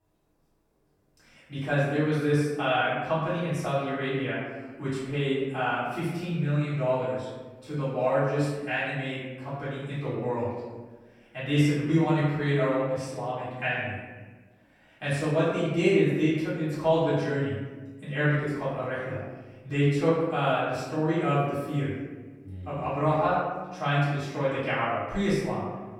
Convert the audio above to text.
Because there was this uh, company in Saudi Arabia which paid uh, $15 million to the largest anime company in the world. And they said, We want to create our own Islamic anime. And so what they did is they took it's called The Journey. In Arabic, it's called ar They took uh, the story of the feel mm. of Abraha. Trying to destroy the Kaaba, pre Islam.